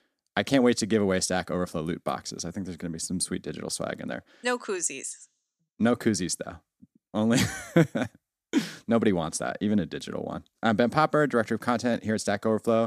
I can't wait to give away Stack Overflow loot boxes. I think there's going to be some sweet digital swag in there. No koozies. No koozies, though. Only nobody wants that, even a digital one. I'm Ben Popper, Director of Content here at Stack Overflow.